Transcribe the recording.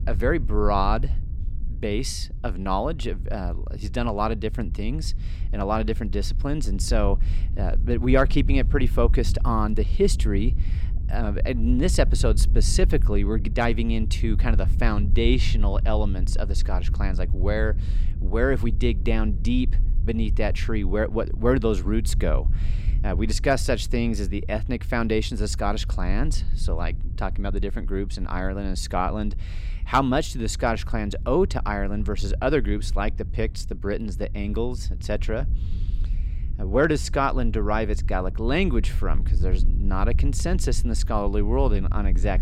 a very broad base of knowledge. Uh, he's done a lot of different things in a lot of different disciplines. And so uh, but we are keeping it pretty focused on the history. Of, and in this episode specifically, we're diving into kind of the foundational elements of the Scottish clans like where where if we dig down deep, beneath that tree where, what, where do those roots go uh, we discuss such things as the ethnic foundations of scottish clans so like talking about the different groups in ireland and scotland how much do the scottish clans owe to ireland versus other groups like the picts the britons the angles etc uh, where does scotland derive its gaelic language from because there's not a consensus in the scholarly world in, on